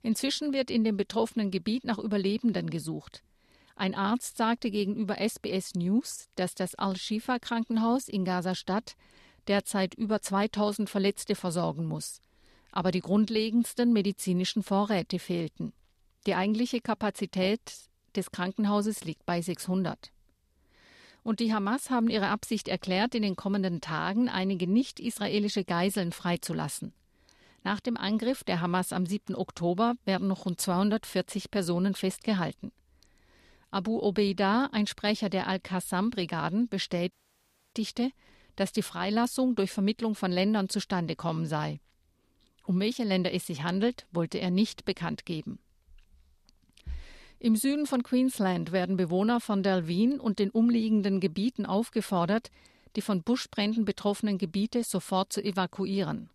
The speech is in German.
Inzwischen wird in dem betroffenen Gebiet nach Überlebenden gesucht. Ein Arzt sagte gegenüber SBS News, dass das Al-Shifa-Krankenhaus in Gaza-Stadt derzeit über 2000 Verletzte versorgen muss, aber die grundlegendsten medizinischen Vorräte fehlten. Die eigentliche Kapazität des Krankenhauses liegt bei 600. Und die Hamas haben ihre Absicht erklärt, in den kommenden Tagen einige nicht-israelische Geiseln freizulassen. Nach dem Angriff der Hamas am 7. Oktober werden noch rund 240 Personen festgehalten. Abu Obeidah, ein Sprecher der Al-Qassam-Brigaden, bestätigte, dass die Freilassung durch Vermittlung von Ländern zustande kommen sei. Um welche Länder es sich handelt, wollte er nicht bekannt geben. Im Süden von Queensland werden Bewohner von Delvin und den umliegenden Gebieten aufgefordert, die von Buschbränden betroffenen Gebiete sofort zu evakuieren.